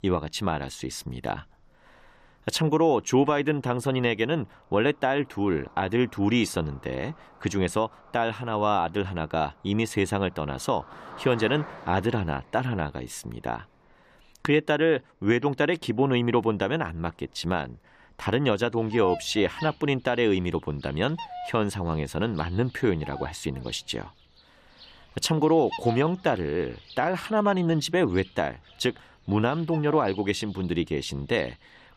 이와 같이 말할 수 있습니다. 참고로 조 바이든 당선인에게는 원래 딸 둘, 아들 둘이 있었는데 그중에서 딸 하나와 아들 하나가 이미 세상을 떠나서 현재는 아들 하나, 딸 하나가 있습니다. 그의 딸을 외동딸의 기본 의미로 본다면 안 맞겠지만 다른 여자 동기 없이 하나뿐인 딸의 의미로 본다면 현 상황에서는 맞는 표현이라고 할수 있는 것이죠. 참고로 고명딸을 딸 하나만 있는 집의 외딸 즉, 무남 동료로 알고 계신 분들이 계신데,